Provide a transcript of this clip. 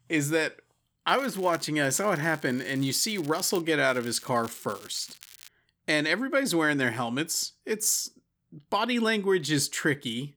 is that. I was watching it. I saw it happen, and you see Russell get out of his car first, and everybody's wearing their helmets. It's body language is tricky.